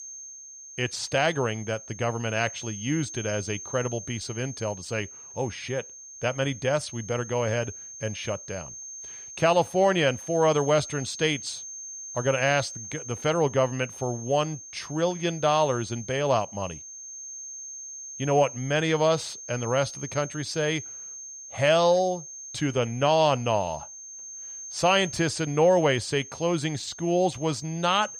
It's staggering that the government actually used it as a credible piece of intel to say, oh shit, that many deaths, we better go ahead and shut down. California and four other Western states are going to ask the federal government for $1 trillion in bailout money. You know what many of us and the rest of the country say? Hell to the naw naw. Scientists in Norway say closing schools was not